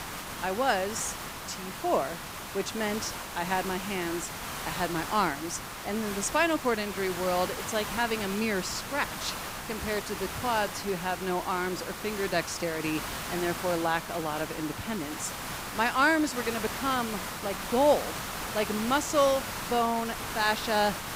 I was T4, which meant I had my hands, I had my arms, and in the spinal cord injury world, it's like having a mere scratch compared to the quads who have no arms or finger dexterity and therefore lack a lot of independence. My arms were going to become like gold, like muscle, bone, fascia,